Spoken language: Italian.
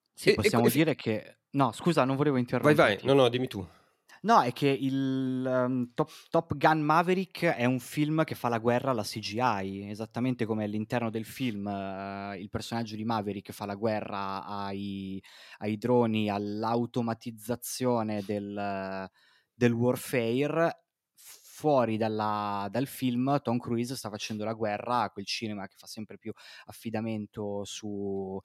Sì, possiamo e, e... dire che. No, scusa, non volevo interrompere. Vai, vai, no, no, dimmi tu. No, è che il um, Top, Top Gun Maverick è un film che fa la guerra alla CGI, esattamente come all'interno del film uh, il personaggio di Maverick fa la guerra ai, ai droni, all'automatizzazione del, uh, del warfare, fuori dalla, dal film Tom Cruise sta facendo la guerra a quel cinema che fa sempre più affidamento su...